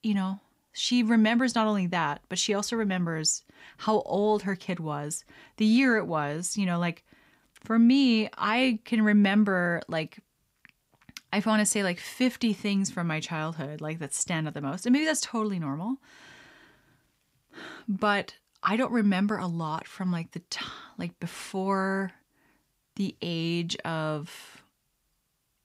you know, she remembers not only that, but she also remembers how old her kid was, the year it was. You know, like for me, I can remember like I want to say like fifty things from my childhood, like that stand out the most. And maybe that's totally normal, but I don't remember a lot from like the t- like before the age of